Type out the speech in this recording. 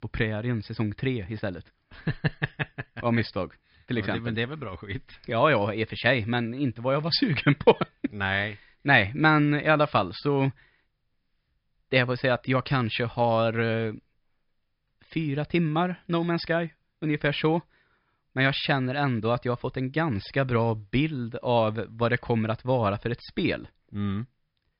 på prärien, säsong tre istället. Av misstag. Till exempel. Men ja, det är väl bra skit? Ja, ja, är för sig. Men inte vad jag var sugen på. nej. Nej, men i alla fall så... Det jag vill säga att jag kanske har... Fyra timmar, No Man's Sky. ungefär så. Men jag känner ändå att jag har fått en ganska bra bild av vad det kommer att vara för ett spel. Mm.